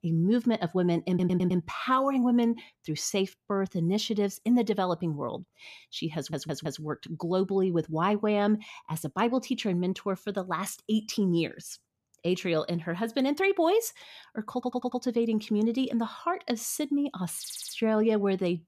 a movement of women empowering women through safe birth initiatives in the developing world. She has worked globally with YWAM as a Bible teacher and mentor for the last 18 years. Adriel and her husband and three boys are cultivating community in the heart of Sydney, Australia, where they